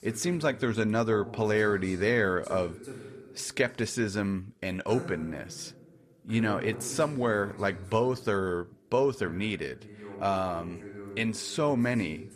It seems like there's another polarity there of skepticism and openness you know it's somewhere like both are both are needed um in so many